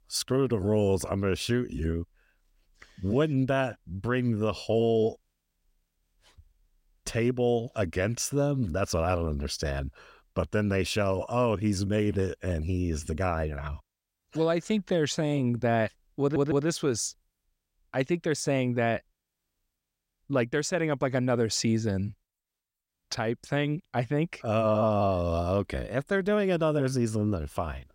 screw the rules, I'm gonna shoot you. Wouldn't that bring the whole table against them? That's what I don't understand. But then they show, oh, he's made it and he is the guy now. Well, I think they're saying that, well, this was I think they're saying that. Like they're setting up like another season, type thing. I think. Oh, okay. If they're doing another season, then